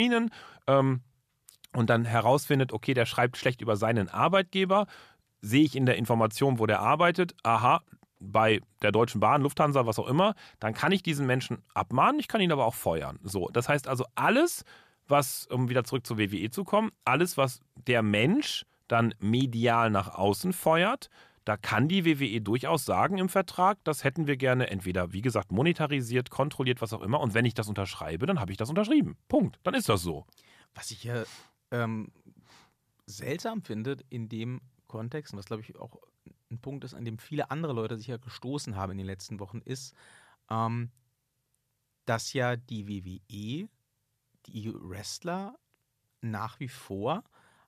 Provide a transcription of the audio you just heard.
ähm, und dann herausfindet, okay, der schreibt schlecht über seinen Arbeitgeber, sehe ich in der Information, wo der arbeitet, aha, bei der Deutschen Bahn, Lufthansa, was auch immer, dann kann ich diesen Menschen abmahnen, ich kann ihn aber auch feuern. So, das heißt also, alles, was, um wieder zurück zur WWE zu kommen, alles, was der Mensch dann medial nach außen feuert, da kann die WWE durchaus sagen im Vertrag, das hätten wir gerne, entweder wie gesagt, monetarisiert, kontrolliert, was auch immer, und wenn ich das unterschreibe, dann habe ich das unterschrieben. Punkt. Dann ist das so. Was ich hier ähm, seltsam finde, in dem Kontext, was glaube ich auch ein Punkt ist, an dem viele andere Leute sich ja gestoßen haben in den letzten Wochen, ist, ähm, dass ja die WWE die Wrestler nach wie vor